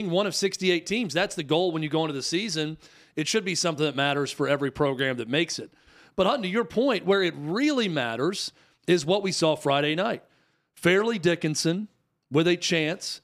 one of 68 teams—that's the goal when you go into the season. It should be something that matters for every program that makes it. But Hunt, to your point, where it really matters is what we saw Friday night. Fairly Dickinson with a chance